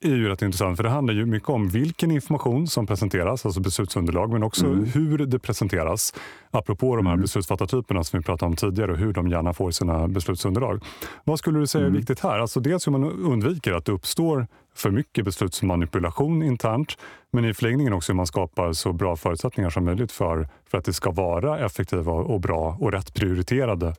är ju rätt intressant, för det handlar ju mycket om vilken information som presenteras, alltså beslutsunderlag, men också mm. hur det presenteras apropå de här mm. beslutsfattartyperna som vi pratade om tidigare, och hur de gärna får sina beslutsunderlag. Vad skulle du säga är mm. viktigt här? Alltså dels hur man undviker att det uppstår för mycket beslutsmanipulation internt, men i förlängningen också hur man skapar så bra förutsättningar som möjligt för, för att det ska vara effektiva, och bra och rätt prioriterade